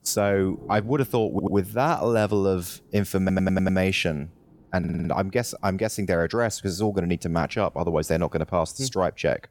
So I would have thought with that level of information, and I'm guess I'm guessing their address because it's all going to need to match up. Otherwise, they're not going to pass the Stripe check.